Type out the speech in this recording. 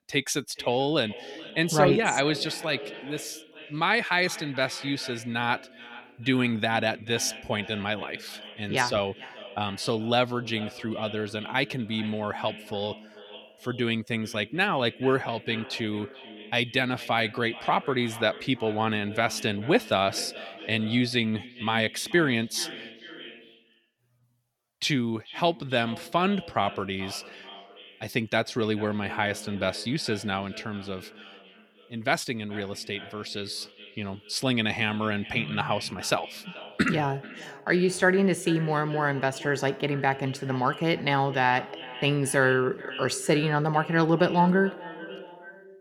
takes its toll and and so right. yeah i was just like this my highest and best use is not doing that at this point in my life and yeah. so um so leveraging through others and i can be more helpful for doing things like now like we're helping to Identify great properties that people want to invest in with us, and using my experience to help them fund properties. I think that's really where my highest and best use is now in terms of investing in real estate versus you know slinging a hammer and painting the house myself. yeah, are you starting to see more and more investors like getting back into the market now that things are are sitting on the market a little bit longer?